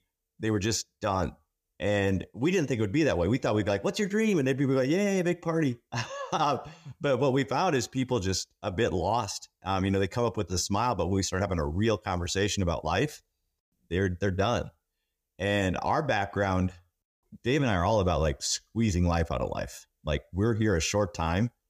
They were just done. And we didn't think it would be that way. We thought we'd be like, what's your dream? And they'd be like, yay, big party. but what we found is people just a bit lost. Um, you know, they come up with a smile, but when we start having a real conversation about life, they're, they're done. And our background, Dave and I are all about like squeezing life out of life. Like we're here a short time.